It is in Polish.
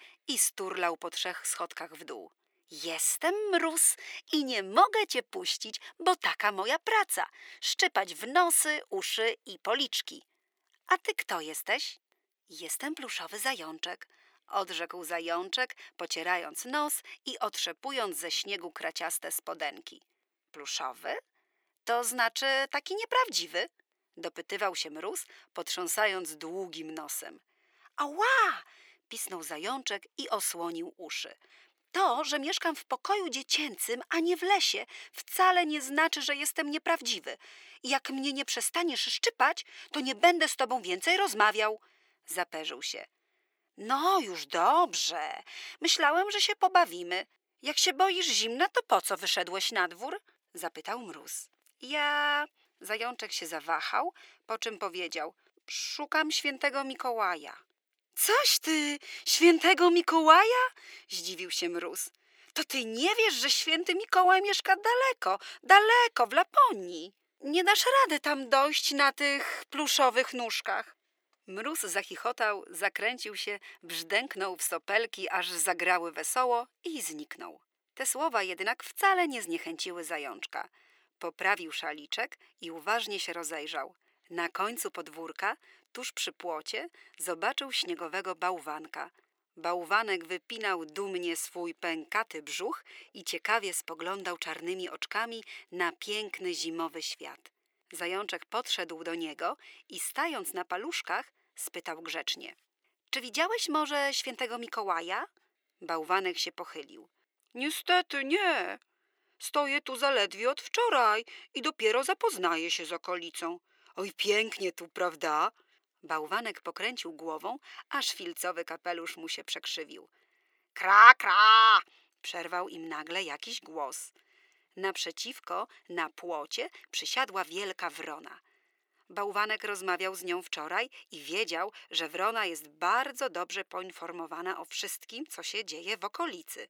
i sturlał po trzech schodkach w dół. – Jestem mróz i nie mogę cię puścić, bo taka moja praca – szczypać w nosy, uszy i policzki. – A ty kto jesteś? – Jestem pluszowy zajączek – odrzekł zajączek, pocierając nos i otrzepując ze śniegu kraciaste spodenki. – Pluszowy? To znaczy taki nieprawdziwy? – dopytywał się mróz, potrząsając długim nosem. – Ała! – pisnął zajączek i osłonił uszy. To, że mieszkam w pokoju dziecięcym a nie w lesie, wcale nie znaczy, że jestem nieprawdziwy. Jak mnie nie przestaniesz szczypać, to nie będę z tobą więcej rozmawiał. Zaperzył się. No, już dobrze. Myślałem, że się pobawimy. Jak się boisz zimna, to po co wyszedłeś na dwór? zapytał mróz. Ja. Zajączek się zawahał, po czym powiedział: Szukam świętego Mikołaja. – Coś ty, świętego Mikołaja? – zdziwił się Mróz. – To ty nie wiesz, że święty Mikołaj mieszka daleko, daleko, w Laponii. Nie dasz rady tam dojść na tych pluszowych nóżkach. Mróz zachichotał, zakręcił się, brzdęknął w sopelki, aż zagrały wesoło i zniknął. Te słowa jednak wcale nie zniechęciły zajączka. Poprawił szaliczek i uważnie się rozejrzał. Na końcu podwórka… Tuż przy płocie zobaczył śniegowego bałwanka. Bałwanek wypinał dumnie swój pękaty brzuch i ciekawie spoglądał czarnymi oczkami na piękny zimowy świat. Zajączek podszedł do niego i stając na paluszkach, spytał grzecznie: Czy widziałeś może świętego Mikołaja? Bałwanek się pochylił. Niestety nie. Stoję tu zaledwie od wczoraj i dopiero zapoznaję się z okolicą. Oj, pięknie tu, prawda? Bałwanek pokręcił głową, aż filcowy kapelusz mu się przekrzywił. – Kra, kra! – przerwał im nagle jakiś głos. Naprzeciwko, na płocie, przysiadła wielka wrona. Bałwanek rozmawiał z nią wczoraj i wiedział, że wrona jest bardzo dobrze poinformowana o wszystkim, co się dzieje w okolicy.